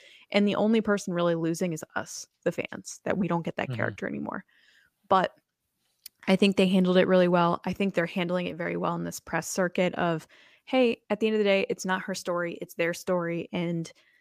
And the only person really losing is us, the fans, that we don't get that mm-hmm. character anymore. But i think they handled it really well i think they're handling it very well in this press circuit of hey at the end of the day it's not her story it's their story and